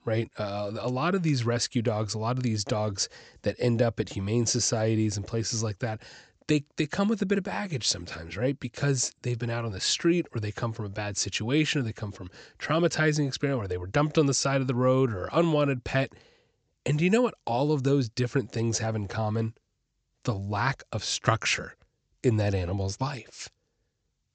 right uh, a lot of these rescue dogs a lot of these dogs that end up at humane societies and places like that they, they come with a bit of baggage sometimes right because they've been out on the street or they come from a bad situation or they come from traumatizing experience or they were dumped on the side of the road or unwanted pet and do you know what all of those different things have in common the lack of structure in that animal's life